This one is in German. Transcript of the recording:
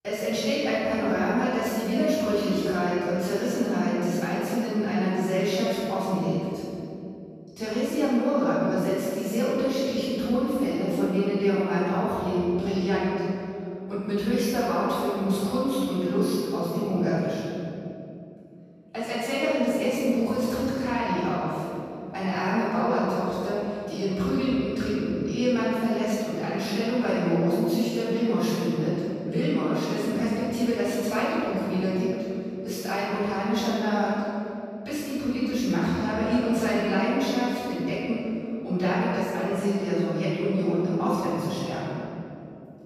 Es entsteht ein Panorama, das die Widersprüchlichkeit und Zerrissenheit des Einzelnen in einer Gesellschaft offenlegt. Theresia Mora übersetzt die sehr unterschiedlichen Tonfälle, von denen der Roman auch lebt, brillant und mit höchster Wortfindungskunst und Lust aus dem Ungarischen. Als Erzählerin des ersten Buches tritt Kali auf. Eine arme Bauerntochter, die ihren prügelnden, trinkenden Ehemann verlässt und Anstellung bei dem Rosenzüchter Wilmosch findet, Wilmosch, dessen Perspektive das zweite Buch wiedergibt, ist ein botanischer Nerd, bis die politischen Machthaber ihn und seine Leidenschaft entdecken, um damit das Ansehen der Sowjetunion im Ausland zu stärken.